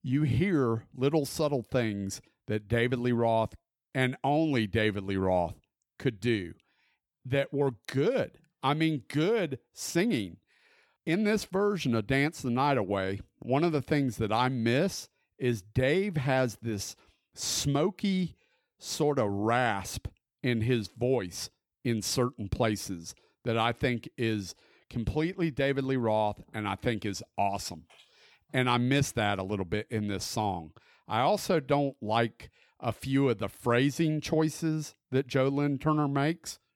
you hear little subtle things that david lee roth and only david lee roth could do that were good i mean good singing in this version of dance the night away one of the things that i miss is dave has this smoky sort of rasp in his voice in certain places that i think is completely david lee roth and i think is awesome and I miss that a little bit in this song. I also don't like a few of the phrasing choices that Joe Lynn Turner makes.